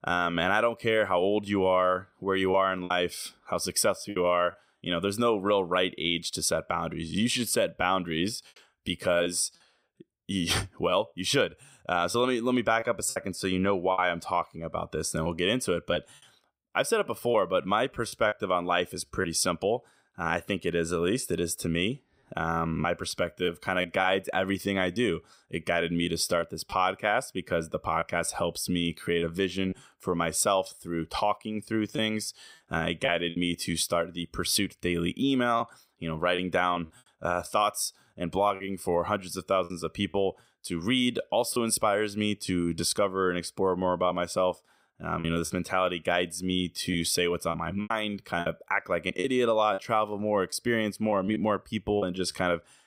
Um, and I don't care how old you are, where you are in life, how successful you are. You know, there's no real right age to set boundaries. You should set boundaries. Because, you, well, you should. Uh, so let me let me back up a second, so you know why I'm talking about this, and then we'll get into it. But I've said it before, but my perspective on life is pretty simple. Uh, I think it is at least it is to me. Um, my perspective kind of guides everything I do. It guided me to start this podcast because the podcast helps me create a vision for myself through talking through things. Uh, it guided me to start the Pursuit Daily email. You know, writing down uh, thoughts. And blogging for hundreds of thousands of people to read also inspires me to discover and explore more about myself. Um, you know, this mentality guides me to say what's on my mind, kind of act like an idiot a lot, travel more, experience more, meet more people, and just kind of